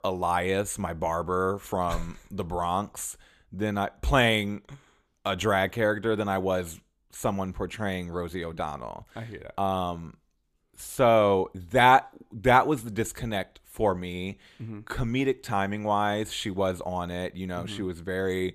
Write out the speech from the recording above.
Elias, my barber from the Bronx, than I playing a drag character than I was someone portraying Rosie O'Donnell. I hear that. Um, so that that was the disconnect for me. Mm-hmm. Comedic timing wise, she was on it. You know, mm-hmm. she was very,